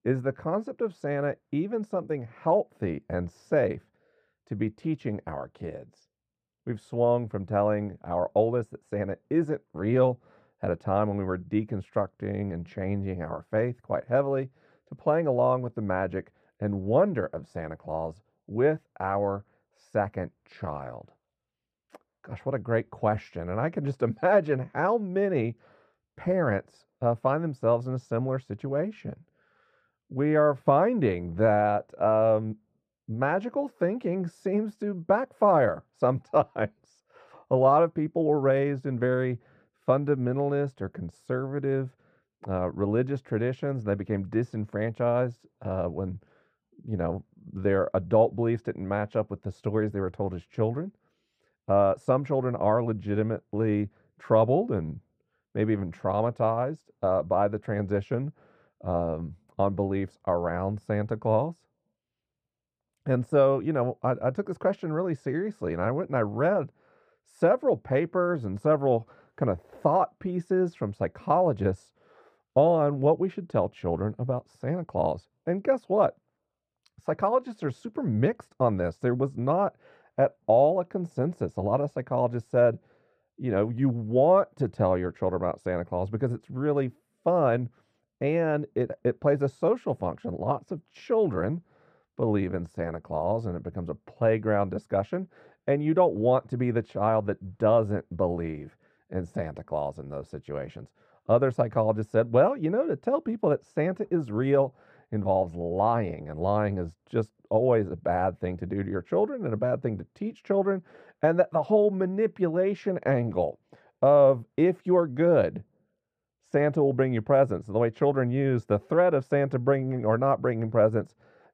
is the concept of Santa even something healthy and safe to be teaching our kids? We've swung from telling our oldest that Santa isn't real. At a time when we were deconstructing and changing our faith quite heavily, to playing along with the magic and wonder of Santa Claus with our second child. Gosh, what a great question. And I can just imagine how many parents uh, find themselves in a similar situation. We are finding that um, magical thinking seems to backfire sometimes. a lot of people were raised in very Fundamentalist or conservative uh, religious traditions, they became disenfranchised uh, when you know their adult beliefs didn't match up with the stories they were told as children. Uh, some children are legitimately troubled and maybe even traumatized uh, by the transition um, on beliefs around Santa Claus. And so, you know, I, I took this question really seriously, and I went and I read. Several papers and several kind of thought pieces from psychologists on what we should tell children about Santa Claus. And guess what? Psychologists are super mixed on this. There was not at all a consensus. A lot of psychologists said, you know, you want to tell your children about Santa Claus because it's really fun and it, it plays a social function. Lots of children believe in Santa Claus and it becomes a playground discussion and you don't want to be the child that doesn't believe in Santa Claus in those situations. Other psychologists said, "Well, you know, to tell people that Santa is real involves lying and lying is just always a bad thing to do to your children and a bad thing to teach children and that the whole manipulation angle of if you're good, Santa will bring you presents and so the way children use the threat of Santa bringing or not bringing presents"